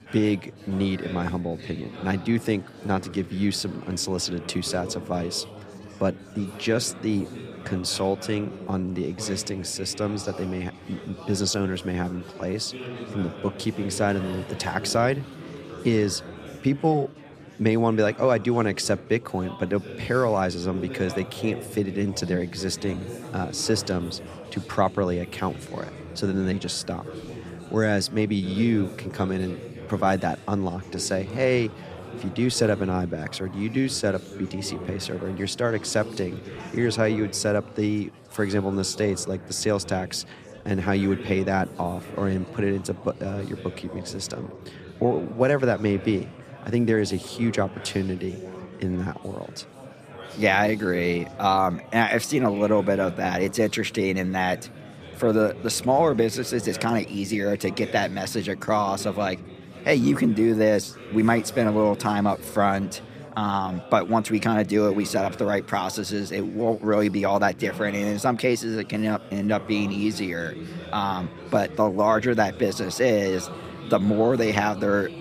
big need in my humble opinion. And I do think not to give you some unsolicited two sats advice, but the just the consulting on the existing systems that they may ha- business owners may have in place from the bookkeeping side and then the tax side is people. May want to be like, oh, I do want to accept Bitcoin, but it paralyzes them because they can't fit it into their existing uh, systems to properly account for it. So then they just stop. Whereas maybe you can come in and provide that unlock to say, hey, if you do set up an IBEX or you do set up a BTC Pay server and you start accepting, here's how you would set up the, for example, in the states like the sales tax and how you would pay that off or and put it into uh, your bookkeeping system or whatever that may be. I think there is a huge opportunity in that world. Yeah, I agree. Um, and I've seen a little bit of that. It's interesting in that for the the smaller businesses, it's kind of easier to get that message across of like, hey, you can do this. We might spend a little time up front, um, but once we kind of do it, we set up the right processes. It won't really be all that different, and in some cases, it can end up, end up being easier. Um, but the larger that business is the more they have their